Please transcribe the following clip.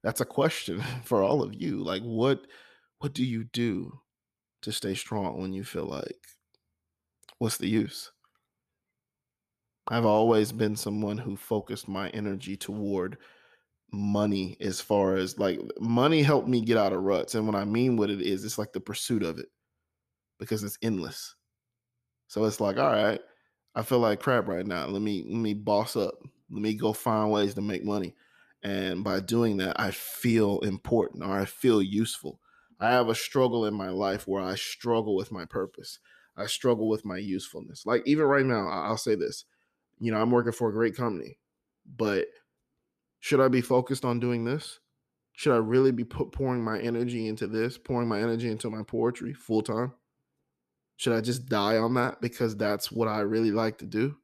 that's a question for all of you. Like, what, what do you do to stay strong when you feel like what's the use? i've always been someone who focused my energy toward money as far as like money helped me get out of ruts and when i mean what it is it's like the pursuit of it because it's endless so it's like all right i feel like crap right now let me let me boss up let me go find ways to make money and by doing that i feel important or i feel useful i have a struggle in my life where i struggle with my purpose i struggle with my usefulness like even right now i'll say this you know, I'm working for a great company, but should I be focused on doing this? Should I really be put, pouring my energy into this, pouring my energy into my poetry full time? Should I just die on that because that's what I really like to do?